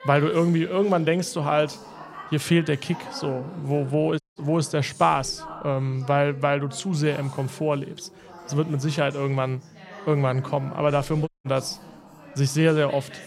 weil du irgendwie irgendwann denkst du halt, hier fehlt der Kick so. Wo, wo, ist, wo ist der Spaß? Ähm, weil, weil du zu sehr im Komfort lebst. Das wird mit Sicherheit irgendwann, irgendwann kommen. Aber dafür muss man das sich sehr, sehr oft